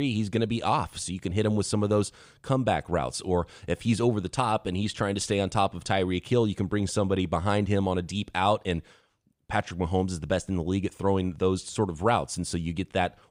he's going to be off. So you can hit him with some of those comeback routes. Or if he's over the top and he's trying to stay on top of Tyreek Hill, you can bring somebody behind him on a deep out. And Patrick Mahomes is the best in the league at throwing those sort of routes. And so you get that